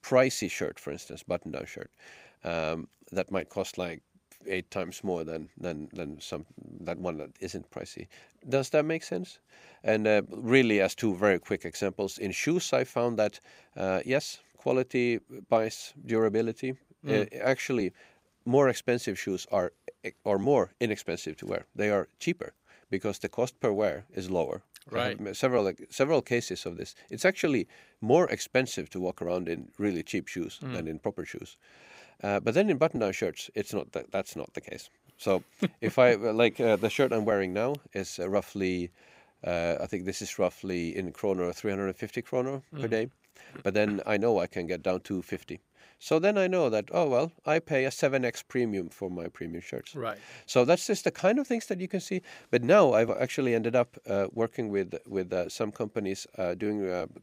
pricey shirt, for instance, button-down shirt, um, that might cost like eight times more than, than, than some, that one that isn't pricey. Does that make sense? And uh, really as two very quick examples, in shoes I found that uh, yes, quality buys durability. Mm. Uh, actually, more expensive shoes are, are more inexpensive to wear. They are cheaper because the cost per wear is lower Right, several like, several cases of this. It's actually more expensive to walk around in really cheap shoes mm. than in proper shoes. Uh, but then, in button-down shirts, it's not th- that's not the case. So, if I like uh, the shirt I'm wearing now is uh, roughly, uh, I think this is roughly in kronor 350 kronor mm. per day. But then I know I can get down to 50. So then I know that, oh well, I pay a seven x premium for my premium shirts right so that 's just the kind of things that you can see but now i 've actually ended up uh, working with with uh, some companies uh, doing uh,